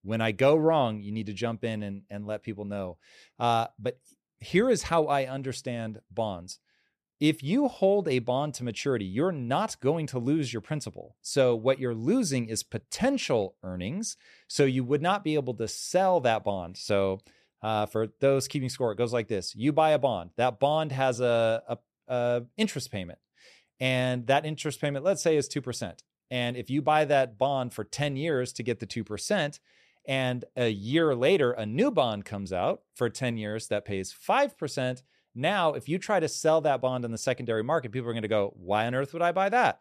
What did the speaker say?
when i go wrong you need to jump in and, and let people know uh, but here is how i understand bonds if you hold a bond to maturity, you're not going to lose your principal. So what you're losing is potential earnings. so you would not be able to sell that bond. So uh, for those keeping score, it goes like this. you buy a bond. That bond has a, a, a interest payment. and that interest payment, let's say, is two percent. And if you buy that bond for 10 years to get the two percent, and a year later, a new bond comes out for 10 years, that pays five percent. Now, if you try to sell that bond in the secondary market, people are going to go, Why on earth would I buy that?